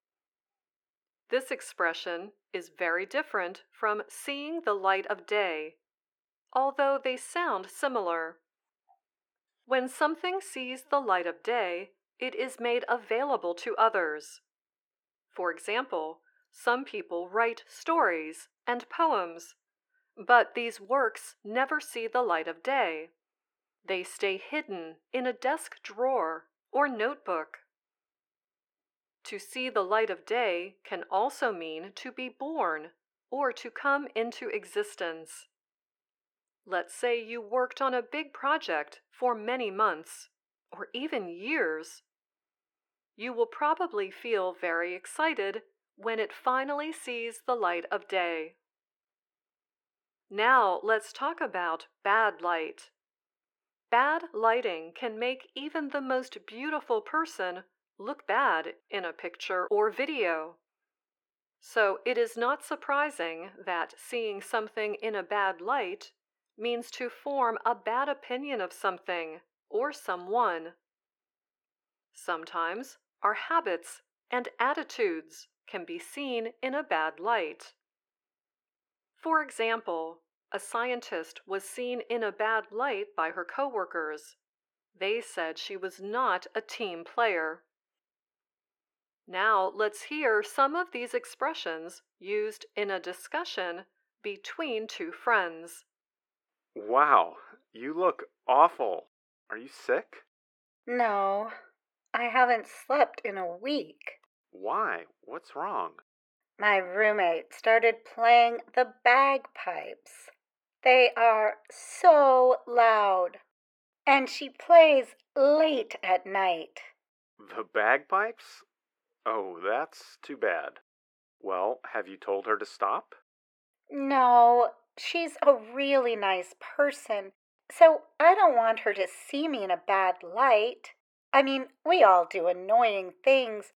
This expression is very different from seeing the light of day, although they sound similar. When something sees the light of day, it is made available to others. For example, some people write stories and poems, but these works never see the light of day. They stay hidden in a desk drawer or notebook. To see the light of day can also mean to be born or to come into existence. Let's say you worked on a big project for many months or even years. You will probably feel very excited. When it finally sees the light of day. Now let's talk about bad light. Bad lighting can make even the most beautiful person look bad in a picture or video. So it is not surprising that seeing something in a bad light means to form a bad opinion of something or someone. Sometimes our habits and attitudes can be seen in a bad light for example a scientist was seen in a bad light by her coworkers they said she was not a team player now let's hear some of these expressions used in a discussion between two friends wow you look awful are you sick no i haven't slept in a week why? What's wrong? My roommate started playing the bagpipes. They are so loud. And she plays late at night. The bagpipes? Oh, that's too bad. Well, have you told her to stop? No, she's a really nice person, so I don't want her to see me in a bad light. I mean, we all do annoying things.